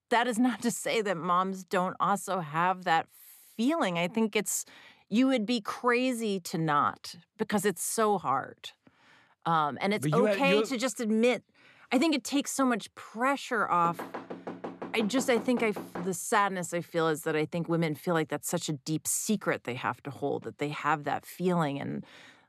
that is not to say that moms don't also have that feeling i think it's you would be crazy to not because it's so hard um and it's okay have, have- to just admit I think it takes so much pressure off. I just, I think I f- the sadness I feel is that I think women feel like that's such a deep secret they have to hold, that they have that feeling. And